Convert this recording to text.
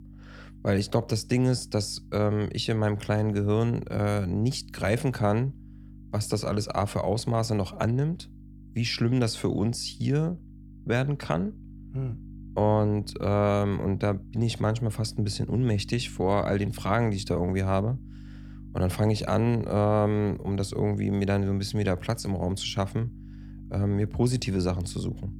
weil ich glaube, das Ding ist, dass ähm, ich in meinem kleinen Gehirn äh, nicht greifen kann, was das alles a für Ausmaße noch annimmt, wie schlimm das für uns hier werden kann. Hm. Und, ähm, und da bin ich manchmal fast ein bisschen unmächtig vor all den Fragen, die ich da irgendwie habe. Und dann fange ich an, ähm, um das irgendwie mir dann so ein bisschen wieder Platz im Raum zu schaffen, ähm, mir positive Sachen zu suchen.